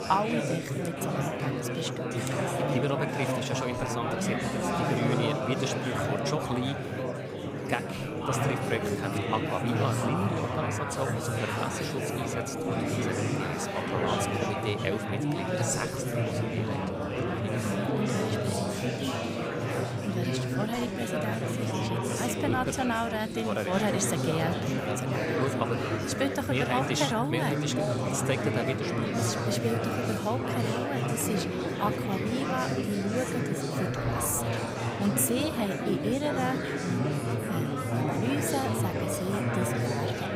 alle Dächer mit Solarpanels bestücke. Ich bleibe noch betrifft, es ist ja schon interessant, da man, dass die grüne Widersprüche schon klein gegen das Triftprojekt projekt kämpft Aquaviva, eine kleinere Organisation, die sich für den Gewässerschutz einsetzt. Die haben ein Patronatskomitee, elf Mitglieder. Sechs davon sind Mehrheit Grüne. Mitglieder. Mhm. Und wer ist Präsidentin? Und wer war der vorherige Präsident? Gewesen? Sie ist jetzt SP-Nationalratin und vorher war glp Nationalrat. Gut, aber es spielt doch Mehrheit überhaupt keine Rolle. Es trägt auch Widersprüche. Es spielt doch überhaupt keine Rolle. Das ist Aquaviva, die schauen das für die Gewässer. Und sie haben in ihrer. Ähm, Analysen, sagen sie, das